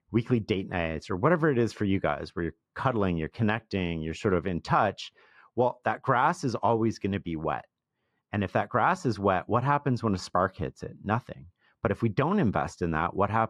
weekly date nights or whatever it is for you guys where you're cuddling, you're connecting, you're sort of in touch, well, that grass is always going to be wet. And if that grass is wet, what happens when a spark hits it? Nothing. But if we don't invest in that, what